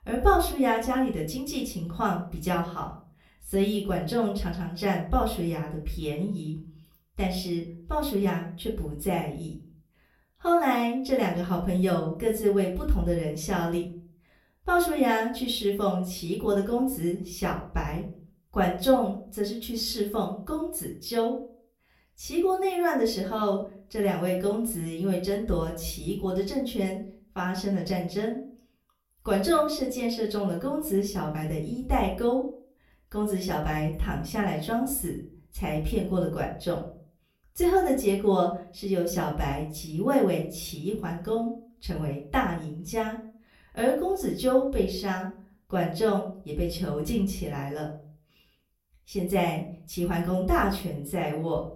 而鲍叔牙家里的经济情况比较好，所以管仲常常占鲍叔牙的便宜，但是鲍叔牙却不在意。后来，这两个好朋友各自为不同的人效力。鲍叔牙去侍奉齐国的公子小白，管仲则是去侍奉公子纠。齐国内乱的时候，这两位公子因为争夺齐国的政权发生了战争。管仲是箭射中了公子小白的衣带钩，公子小白躺下来装死，才骗过了管仲。最后的结果是由小白即位为齐桓公，成为大赢家。而公子纠被杀，管仲也被囚禁起来了。现在齐桓公大权在握